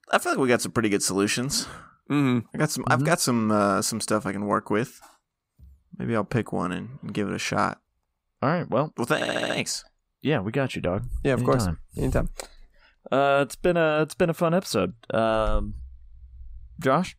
I feel like we got some pretty good solutions. Mm-hmm. I got some. Mm-hmm. I've got some uh, some stuff I can work with. Maybe I'll pick one and give it a shot. All right. Well. Well, thanks. Yeah, we got you, dog. Yeah, Any of course. Anytime. Any uh, it's been a it's been a fun episode. Um, uh, Josh.